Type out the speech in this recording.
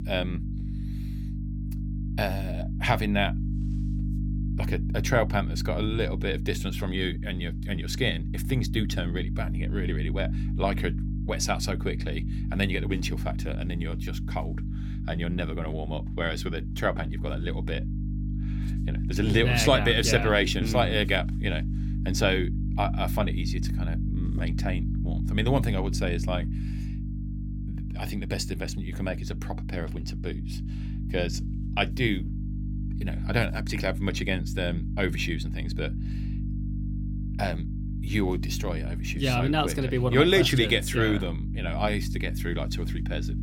um uh, having that like a, a trail pant that's got a little bit of distance from you and your and your skin, if things do turn really bad and you get really, really wet, like it wets out so quickly and then you get the wind chill factor and then you're just cold and you're never gonna warm up. Whereas with a trail pant you've got that little bit. You know, there's a In little slight gap, bit of yeah. separation, mm. slight air gap. You know, and so I, I find it easier to kind of maintain warmth. I mean, the one thing I would say is like, I think the best investment you can make is a proper pair of winter boots, because I do, you know, I don't particularly have much against them um, overshoes and things, but um, you will destroy overshoes. Yeah, so I mean quickly. that's going to be one. You'll of You'll literally get through yeah. them. You know, I used to get through like two or three pairs of